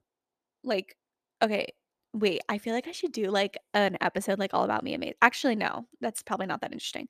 Like, okay. Wait, I feel like I should do like an episode like all about me and Mace. Actually no, that's probably not that interesting.